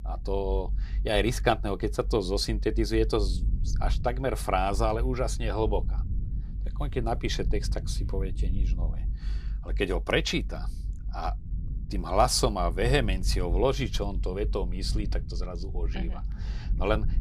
A to je aj riskantné, keď sa to zosyntetizuje, je to až takmer fráza, ale úžasne hlboká. Tak on keď napíše text, tak si poviete nič nové. Ale keď ho prečíta a tým hlasom a vehemenciou vložiť, čo on to vetou myslí, tak to zrazu ožíva. Uh-huh. No len